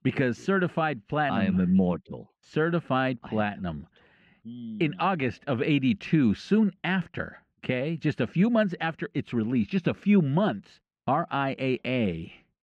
Because certified platinum. I am immortal. Certified platinum. In August of 82, soon after, okay, just a few months after its release, just a few months, RIAA